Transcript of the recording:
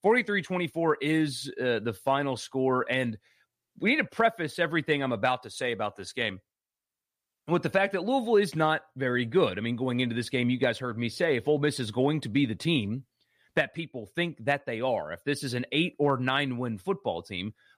43 24 is uh, the final score. And we need to preface everything I'm about to say about this game with the fact that Louisville is not very good. I mean, going into this game, you guys heard me say if Ole Miss is going to be the team, that people think that they are. If this is an eight or nine win football team,